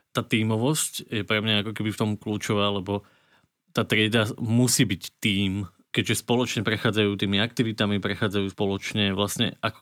Tá tímovosť je pre mňa ako keby v tom kľúčová, lebo tá trieda musí byť tým keďže spoločne prechádzajú tými aktivitami, prechádzajú spoločne, vlastne ako